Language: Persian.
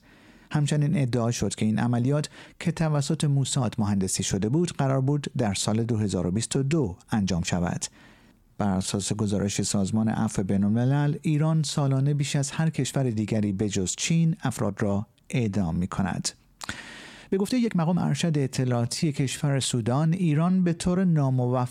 همچنین ادعا شد که این عملیات که توسط موساد مهندسی شده بود قرار بود در سال 2022 انجام شود. بر اساس گزارش سازمان عفو بینالملل ایران سالانه بیش از هر کشور دیگری بجز چین افراد را اعدام می کند. به گفته یک مقام ارشد اطلاعاتی کشور سودان، ایران به طور